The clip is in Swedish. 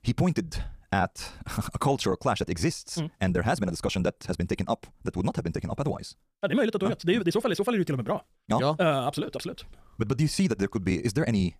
he pointed at a cultural clash that exists. Mm. and there has been a discussion that has been taken up that would not have been taken up otherwise. Ja, det är But but do you see that there could be is there any